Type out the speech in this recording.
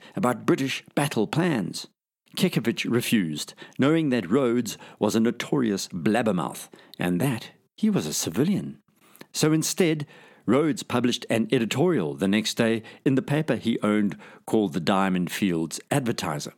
about British battle plans. Kekovich refused, knowing that Rhodes was a notorious blabbermouth and that he was a civilian. So instead, Rhodes published an editorial the next day in the paper he owned called the Diamond Fields Advertiser.